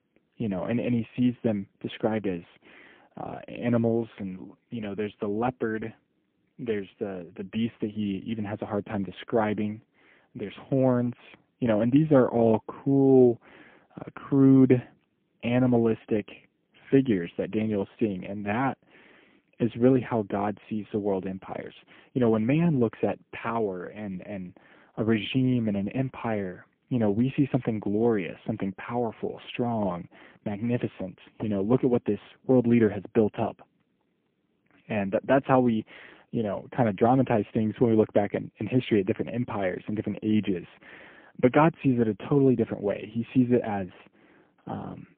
you know, and and he sees them described as uh, animals, and you know, there's the leopard, there's the the beast that he even has a hard time describing. There's horns. You know, and these are all cruel, uh, crude, animalistic figures that Daniel is seeing, and that is really how God sees the world. Empires. You know, when man looks at power and and a regime and an empire, you know, we see something glorious, something powerful, strong, magnificent. You know, look at what this world leader has built up, and th- that's how we, you know, kind of dramatize things when we look back in in history at different empires and different ages. But God sees it a totally different way. He sees it as um,